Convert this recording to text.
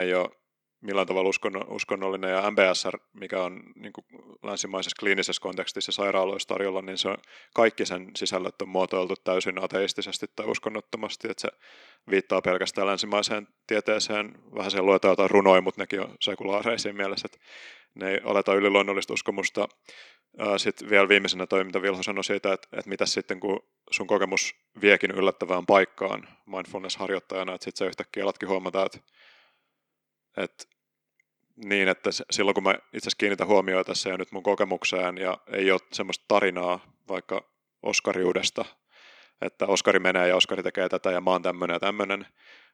ole millään tavalla uskonno- uskonnollinen. Ja MBSR, mikä on niin kuin länsimaisessa kliinisessä kontekstissa sairaaloissa tarjolla, niin se on kaikki sen sisällöt on muotoiltu täysin ateistisesti tai uskonnottomasti. Että se viittaa pelkästään länsimaiseen tieteeseen. Vähän sen luetaan jotain runoja, mutta nekin on sekulaareisiin mielessä. Että ne ei oleta yliluonnollista uskomusta. Sitten vielä viimeisenä toiminta Vilho sanoi siitä, että, mitä sitten kun sun kokemus viekin yllättävään paikkaan mindfulness-harjoittajana, että sitten sä yhtäkkiä alatkin huomata, että, niin, että silloin kun mä itse asiassa kiinnitän huomioon tässä ja nyt mun kokemukseen ja ei ole semmoista tarinaa vaikka oskariudesta, että oskari menee ja oskari tekee tätä ja mä oon tämmöinen ja tämmöinen,